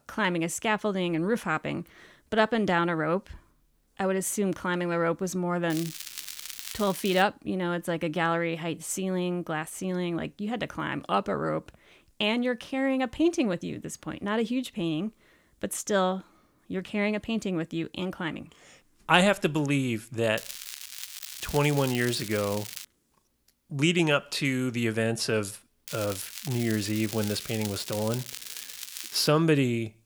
climbing a scaffolding and roof hopping, but up and down a rope. I would assume climbing the rope was more than 12 feet up. You know, it's like a gallery height ceiling, glass ceiling. Like you had to climb up a rope. And you're carrying a painting with you at this point. Not a huge painting, but still, you're carrying a painting with you and climbing. I have to believe that 21 years ago, leading up to the events of, of New Year's Eve when this painting was stolen, somebody